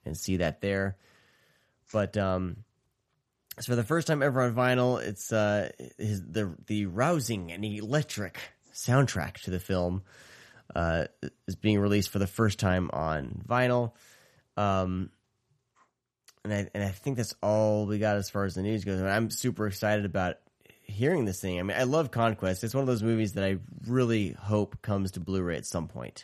and see that there. But, it's um, so for the first time ever on vinyl. It's, uh, it's the, the rousing and electric soundtrack to the film, uh, is being released for the first time on vinyl. Um, and I, and I think that's all we got as far as the news goes. I mean, I'm super excited about Hearing this thing. I mean, I love Conquest. It's one of those movies that I really hope comes to Blu-ray at some point.